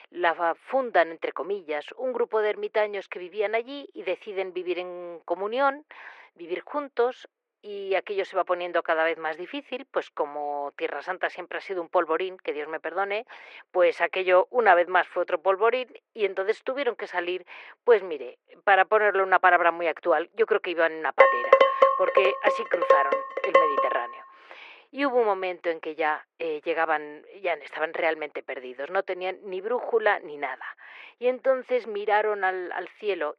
la fundan, entre comillas, un grupo de ermitaños que vivían allí y deciden vivir en comunión, vivir juntos. Y aquello se va poniendo cada vez más difícil, pues como Tierra Santa siempre ha sido un polvorín, que Dios me perdone, pues aquello una vez más fue otro polvorín y entonces tuvieron que salir, pues mire, para ponerle una palabra muy actual, yo creo que iban en una patera, porque así cruzaron el Mediterráneo y hubo un momento en que ya eh, llegaban ya estaban realmente perdidos no tenían ni brújula ni nada y entonces miraron al, al cielo